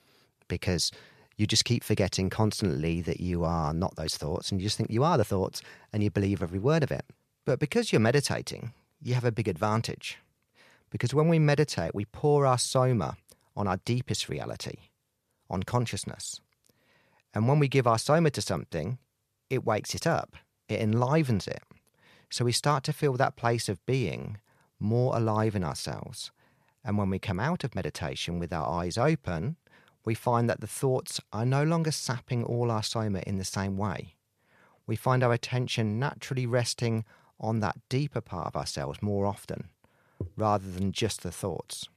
Because you just keep forgetting constantly that you are not those thoughts and you just think you are the thoughts and you believe every word of it. But because you're meditating, you have a big advantage. Because when we meditate, we pour our soma on our deepest reality, on consciousness. And when we give our soma to something, it wakes it up, it enlivens it. So we start to feel that place of being more alive in ourselves. And when we come out of meditation with our eyes open, we find that the thoughts are no longer sapping all our soma in the same way. We find our attention naturally resting on that deeper part of ourselves more often, rather than just the thoughts.